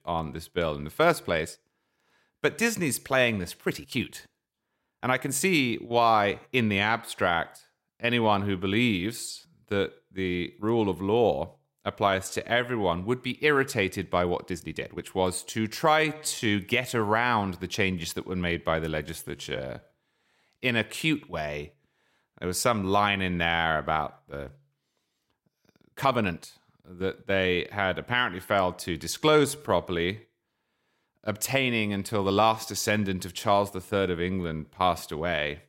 on this bill in the first place. But Disney's playing this pretty cute. And I can see why, in the abstract, anyone who believes that the rule of law applies to everyone would be irritated by what Disney did, which was to try to get around the changes that were made by the legislature in a cute way. There was some line in there about the covenant that they had apparently failed to disclose properly. Obtaining until the last descendant of Charles III of England passed away.